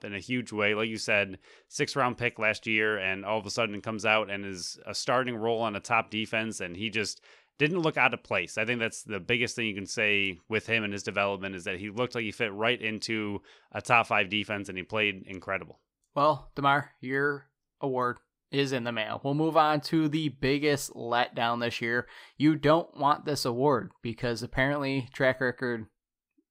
in a huge way. Like you said, six round pick last year, and all of a sudden it comes out and is a starting role on a top defense. And he just didn't look out of place. I think that's the biggest thing you can say with him and his development is that he looked like he fit right into a top five defense and he played incredible. Well, Damar, your award. Is in the mail. We'll move on to the biggest letdown this year. You don't want this award because apparently, track record